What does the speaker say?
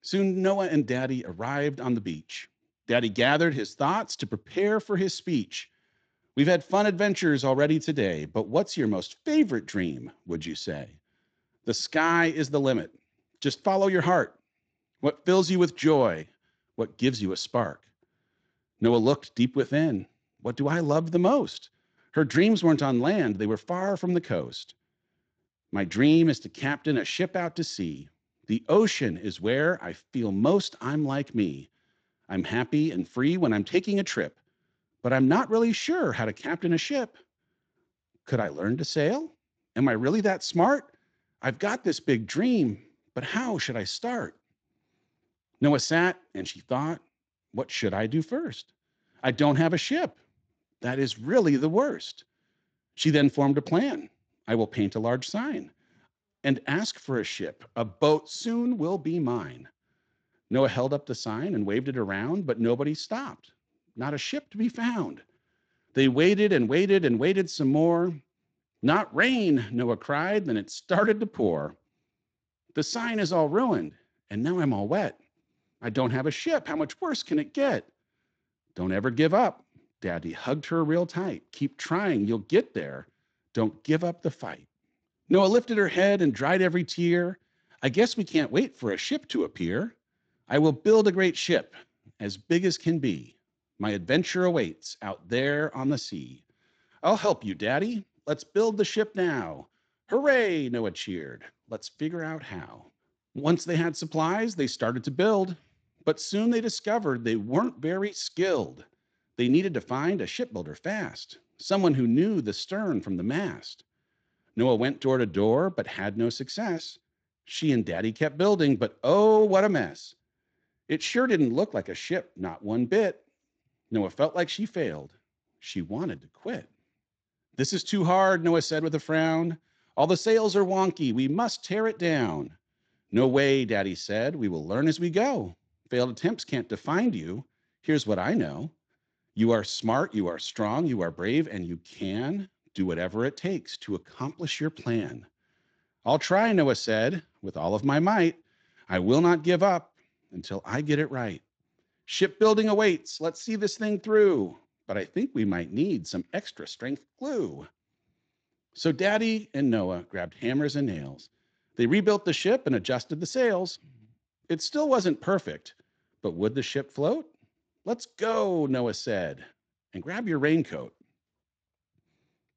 Soon Noah and Daddy arrived on the beach. Daddy gathered his thoughts to prepare for his speech. We've had fun adventures already today, but what's your most favorite dream, would you say? The sky is the limit. Just follow your heart. What fills you with joy? What gives you a spark? Noah looked deep within. What do I love the most? Her dreams weren't on land, they were far from the coast. My dream is to captain a ship out to sea. The ocean is where I feel most I'm like me. I'm happy and free when I'm taking a trip, but I'm not really sure how to captain a ship. Could I learn to sail? Am I really that smart? I've got this big dream, but how should I start? Noah sat and she thought, What should I do first? I don't have a ship. That is really the worst. She then formed a plan I will paint a large sign. And ask for a ship. A boat soon will be mine. Noah held up the sign and waved it around, but nobody stopped. Not a ship to be found. They waited and waited and waited some more. Not rain, Noah cried, then it started to pour. The sign is all ruined, and now I'm all wet. I don't have a ship. How much worse can it get? Don't ever give up. Daddy hugged her real tight. Keep trying, you'll get there. Don't give up the fight. Noah lifted her head and dried every tear. I guess we can't wait for a ship to appear. I will build a great ship, as big as can be. My adventure awaits out there on the sea. I'll help you, Daddy. Let's build the ship now. Hooray, Noah cheered. Let's figure out how. Once they had supplies, they started to build. But soon they discovered they weren't very skilled. They needed to find a shipbuilder fast, someone who knew the stern from the mast. Noah went door to door, but had no success. She and Daddy kept building, but oh, what a mess. It sure didn't look like a ship, not one bit. Noah felt like she failed. She wanted to quit. This is too hard, Noah said with a frown. All the sails are wonky. We must tear it down. No way, Daddy said. We will learn as we go. Failed attempts can't define you. Here's what I know You are smart, you are strong, you are brave, and you can. Do whatever it takes to accomplish your plan. I'll try, Noah said, with all of my might. I will not give up until I get it right. Shipbuilding awaits. Let's see this thing through. But I think we might need some extra strength glue. So Daddy and Noah grabbed hammers and nails. They rebuilt the ship and adjusted the sails. It still wasn't perfect, but would the ship float? Let's go, Noah said, and grab your raincoat.